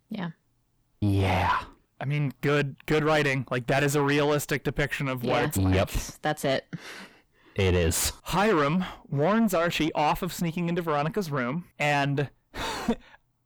Yeah. Yeah. I mean, good good writing. Like that is a realistic depiction of yeah. what it's like. Yep, that's it. It is. Hiram warns Archie off of sneaking into Veronica's room and